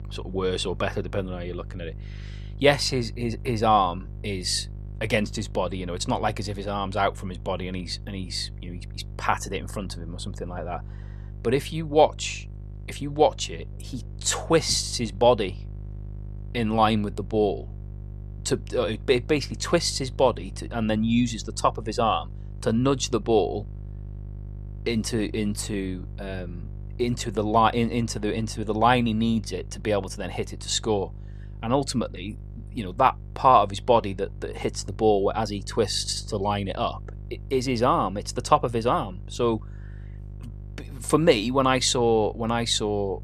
sort of worse or better depending on how you're looking at it yes his his, his arm is against his body you know it's not like as if his arms out from his body and he's and he's you know he's, he's patted it in front of him or something like that but if you watch if you watch it he twists his body in line with the ball to uh, it basically twists his body to, and then uses the top of his arm to nudge the ball into into um into the line into the into the line he needs it to be able to then hit it to score, and ultimately you know that part of his body that, that hits the ball as he twists to line it up it, is his arm. It's the top of his arm. So for me, when I saw when I saw